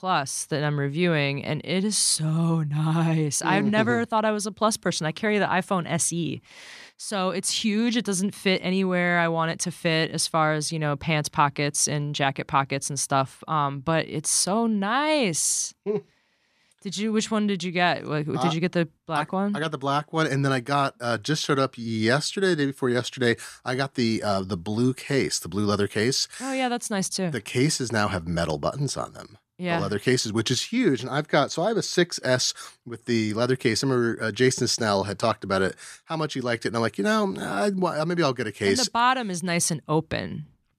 that I'm reviewing, and it is so nice. Mm-hmm. I've never thought I was a plus person. I carry the iPhone SE, so it's huge. It doesn't fit anywhere I want it to fit, as far as you know, pants pockets and jacket pockets and stuff. Um, but it's so nice. Did you which one did you get like did uh, you get the black I, one I got the black one and then I got uh, just showed up yesterday the day before yesterday I got the uh the blue case the blue leather case oh yeah that's nice too the cases now have metal buttons on them yeah the leather cases which is huge and I've got so I have a 6s with the leather case I remember uh, Jason Snell had talked about it how much he liked it and I'm like you know I, well, maybe I'll get a case And the bottom is nice and open